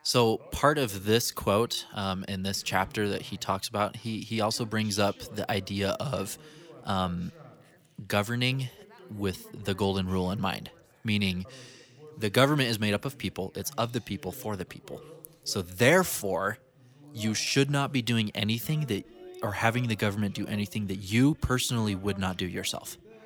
So part of this quote um, in this chapter that he talks about, he he also brings up the idea of um, governing with the golden rule in mind, meaning the government is made up of people. It's of the people for the people. So therefore, you should not be doing anything that. Or having the government do anything that you personally would not do yourself,